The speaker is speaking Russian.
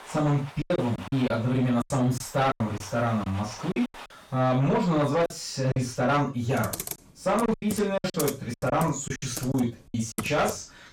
Самым первым и одновременно самым старым рестораном Москвы а, можно назвать ресторан «Яр», Самое удивительное, что этот ресторан существует и сейчас.